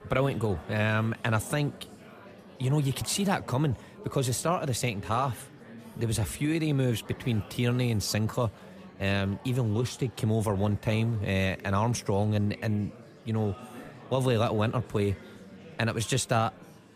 Brilliant goal um, And I think You know you could see that coming Because the start of the second half There was a few of the moves Between Tierney and Sinclair um, Even Lustig came over one time uh, And Armstrong And, and you know Lovely little interplay, and it was just that